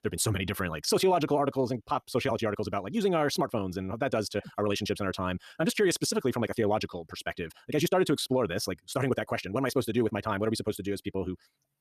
there have been so many different like sociological articles and pop sociology articles about like using our smartphones and how that does to our relationships and our time i'm just curious specifically from like a theological perspective like as you started to explore this like starting with that question what am i supposed to do with my time what are we supposed to do as people who